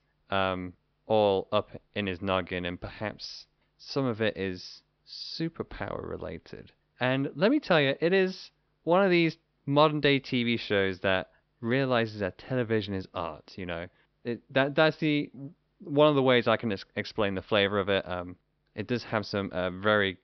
um all up in his noggin and perhaps some of it is superpower related and let me tell you it is one of these modern day tv shows that realizes that television is art you know That that's the one of the ways I can explain the flavor of it. Um, It does have some uh, very